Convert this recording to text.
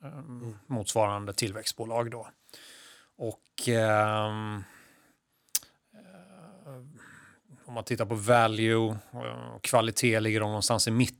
motsvarande tillväxtbolag då. Och, um, uh, om man tittar på value, kvalitet ligger de någonstans i